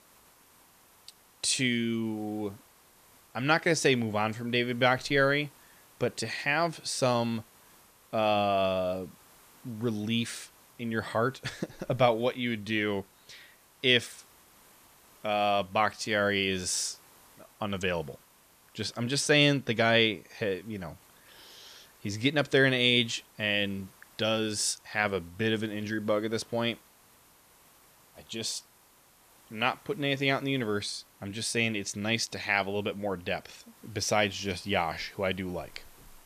to I'm not gonna say move on from David Bakhtiari, but to have some uh, relief in your heart about what you would do if uh, Bakhtiari is unavailable, just I'm just saying the guy, you know, he's getting up there in age and does have a bit of an injury bug at this point. I just. Not putting anything out in the universe. I'm just saying it's nice to have a little bit more depth besides just Yash, who I do like.